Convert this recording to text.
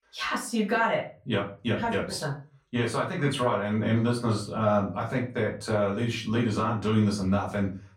Yes, you got it. Yep, yep, 100%. yep. Yeah, so I think that's right. And and listeners, um, I think that uh, leaders, leaders aren't doing this enough. And